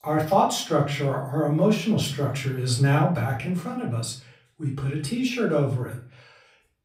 our thought structure, our emotional structure is now back in front of us. We put a t shirt over it.